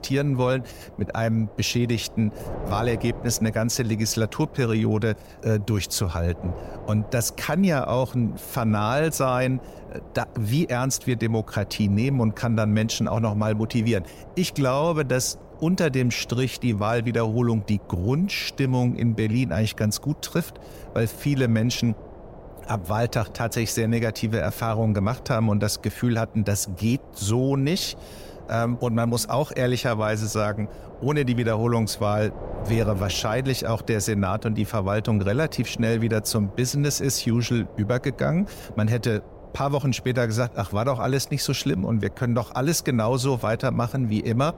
wollen, mit einem beschädigten Wahlergebnis eine ganze Legislaturperiode äh, durchzuhalten. Und das kann ja auch ein Fanal sein, da, wie ernst wir Demokratie nehmen und kann dann Menschen auch noch mal motivieren. Ich glaube, dass unter dem Strich die Wahlwiederholung die Grundstimmung in Berlin eigentlich ganz gut trifft, weil viele Menschen ab Wahltag tatsächlich sehr negative Erfahrungen gemacht haben und das Gefühl hatten, das geht so nicht. Und man muss auch ehrlicherweise sagen, ohne die Wiederholungswahl wäre wahrscheinlich auch der Senat und die Verwaltung relativ schnell wieder zum Business as usual übergegangen. Man hätte ein paar Wochen später gesagt, ach war doch alles nicht so schlimm und wir können doch alles genauso weitermachen wie immer.